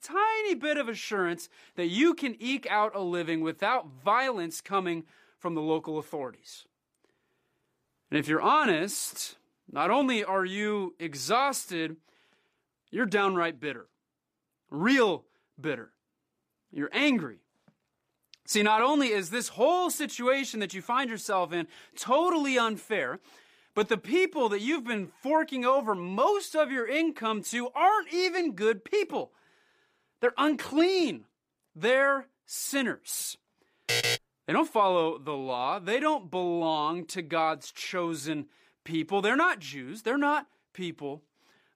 tiny bit of assurance that you can eke out a living without violence coming from the local authorities. And if you're honest, not only are you exhausted, you're downright bitter. Real bitter. You're angry. See, not only is this whole situation that you find yourself in totally unfair, but the people that you've been forking over most of your income to aren't even good people. They're unclean. They're sinners. They don't follow the law. They don't belong to God's chosen people. They're not Jews. They're not people